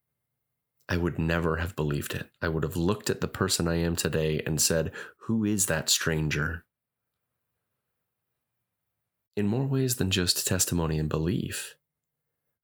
I would never have believed it. I would have looked at the person I am today and said, Who is that stranger? In more ways than just testimony and belief,